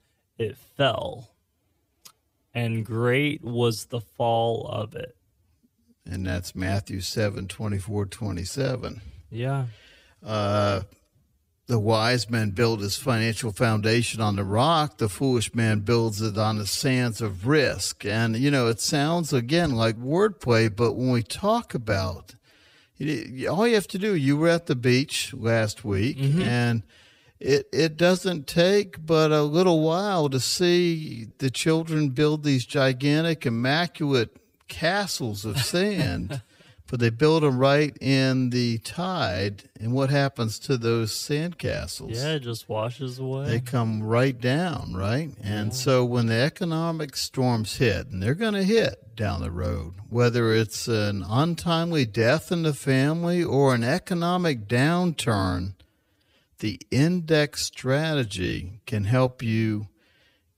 it fell, and great was the fall of it. And that's Matthew 7, 24, 27. Yeah. Uh, the wise man built his financial foundation on the rock. The foolish man builds it on the sands of risk. And, you know, it sounds, again, like wordplay, but when we talk about... All you have to do... You were at the beach last week, mm-hmm. and... It, it doesn't take but a little while to see the children build these gigantic, immaculate castles of sand. but they build them right in the tide, and what happens to those sandcastles? Yeah, it just washes away. They come right down, right. And yeah. so, when the economic storms hit, and they're going to hit down the road, whether it's an untimely death in the family or an economic downturn, the index strategy can help you